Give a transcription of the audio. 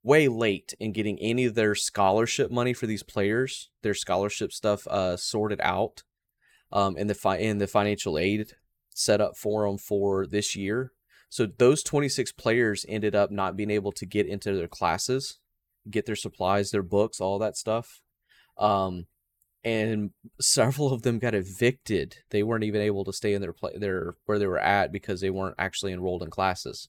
way late in getting any of their scholarship money for these players, their scholarship stuff uh, sorted out um, and the in fi- the financial aid set up forum for this year. So those 26 players ended up not being able to get into their classes, get their supplies, their books, all that stuff. Um, and several of them got evicted. They weren't even able to stay in their play their where they were at because they weren't actually enrolled in classes.